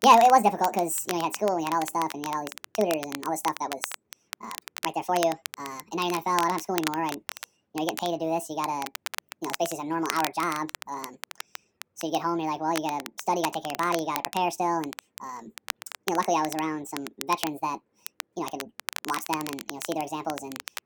Yeah, it, it was difficult because, you know, you had school and you had all this stuff and you had all these tutors and all this stuff that was... Uh, right there for you uh, and now you're in the nfl well, i don't have school anymore i you know you're getting paid to do this you gotta you know it's basically a normal hour job um so you get home you're like well you gotta study you gotta take care of your body you gotta prepare still and um you know luckily i was around some veterans that you know i could watch them and you know see their examples and